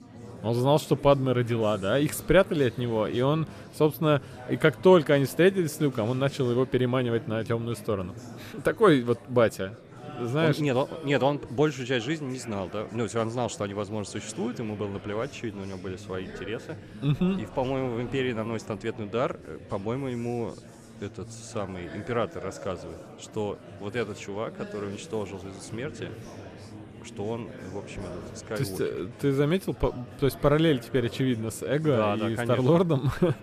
Он знал, что Падме родила, да? Их спрятали от него, и он, собственно... И как только они встретились с Люком, он начал его переманивать на темную сторону. Такой вот батя. Знаешь... Он, нет, он, нет, он большую часть жизни не знал. да. Ну, он знал, что они, возможно, существуют, ему было наплевать, очевидно, у него были свои интересы. Mm-hmm. И, по-моему, в Империи наносит ответный удар. По-моему, ему этот самый император рассказывает, что вот этот чувак, который уничтожил Звезду Смерти, что он, в общем, этот Скайуотер. Ты заметил? То есть параллель теперь, очевидно, с Эго да, и Старлордом.